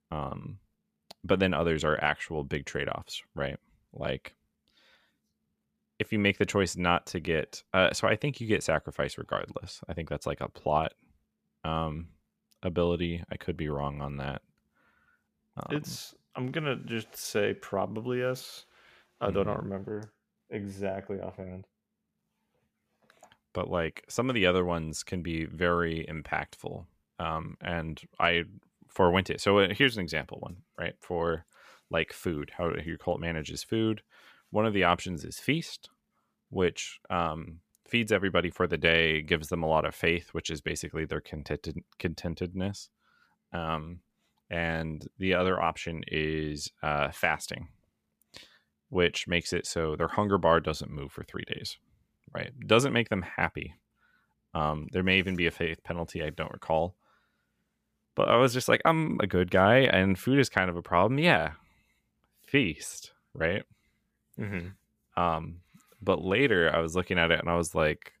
um but then others are actual big trade offs, right? Like, if you make the choice not to get, uh, so I think you get sacrifice regardless. I think that's like a plot um, ability. I could be wrong on that. Um, it's. I'm gonna just say probably yes. I mm. don't remember exactly offhand. But like some of the other ones can be very impactful, um, and I. For winter. So uh, here's an example one, right? For like food, how your cult manages food. One of the options is feast, which um, feeds everybody for the day, gives them a lot of faith, which is basically their contented- contentedness. Um, and the other option is uh, fasting, which makes it so their hunger bar doesn't move for three days, right? Doesn't make them happy. Um, there may even be a faith penalty, I don't recall. I was just like, I'm a good guy and food is kind of a problem. Yeah. Feast, right? Mm-hmm. Um, but later I was looking at it and I was like,